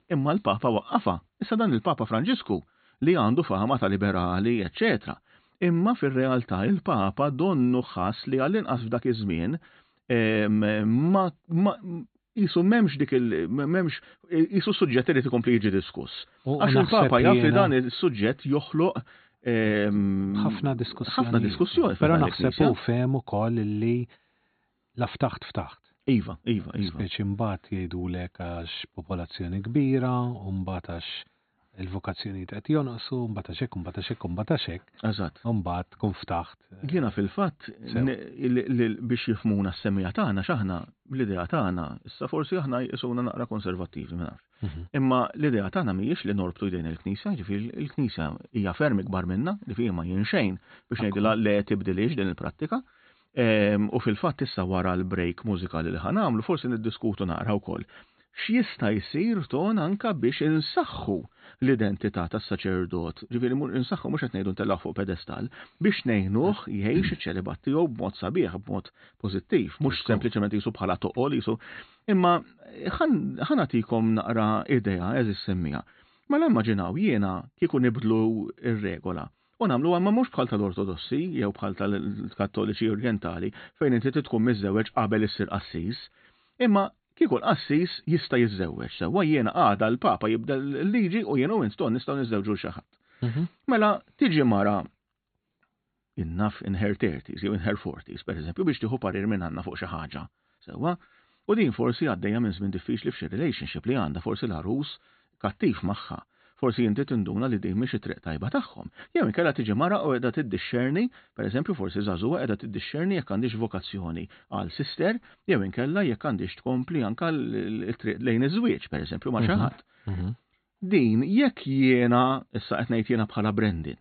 imma l-Papa waqafa. Issa dan il-Papa Franġisku li għandu fama ta' liberali, eccetera. Imma fil realtà il-Papa donnu ħass li għall-inqas f'dak iż-żmien. ma, jisu memx dik il- memx jisu suġġet li tikompli jiġi diskuss. Għax il-papa jafidan il-suġġet joħlu. ħafna diskussjoni. ħafna diskussjoni. Pero naħseb u fem u koll li laftaħt ftaħt. Iva, iva, iva. Speċ imbat jajdu lek għax popolazzjoni kbira, imbat għax il-vokazzjoni ta' tjon għasu, imbat għax ek, imbat għax ek, imbat għax ek. Azzat. ftaħt. Għina fil-fat, biex jifmuna s-semijat għana, xaħna, l-idea -ja ta' na, issa forsi għahna jisuna naqra konservativi <im Emma -ja na, minna. Imma l-idea għana miex li norbtu id il-knisja, ġifi l-knisja hija fermi gbar minna, li fi ma biex nejdila li tibdiliġ din il-prattika. U fil-fat issa wara l-break mużika li li għamlu, forsi niddiskutu naqra u koll x jista jisir ton anka biex insaxhu l identità tas saċer d-dot ġivili m-insaxhu mux għetnejdu n pedestal biex nejnux jiex ċelebati u b-mod sabiħ, b-mod pozitif, mux sempliciment bħala toqol jisub, imma ħanatikom naqra ideja eżis semmija Ma l-għamma ġinaw, jena kikun i il-regola, u namlu għamma mux bħal tal-Ortodossi, jew bħal tal-Kattoliċi orientali, fejn inti t-tkum m qabel għabel sir qassis. imma kikun assis jista jizzewwex. Wa jiena għada l-papa jibda l-liġi u jiena u jinstaw nistaw nizzewġu xaħat. Mela, tiġi mara innaf in her 30s, jew in her 40s, per eżempju, biex tiħu parir minn għanna fuq xaħġa. U din forsi għaddeja minn zmin diffiċli li relationship li għanda forsi l-arus kattif maħħa forsi jinti t li diħmi x-triq tajba taħħom. Jewin kalla t-ġemara u edha t-disċerni, per eżempju forsi zazuwa edha t-disċerni vokazzjoni għal-sister, jewin kalla jek għandix t-kompli l-triq lejn il-żwieċ, per Din, jekk jena, issa etnajt jena bħala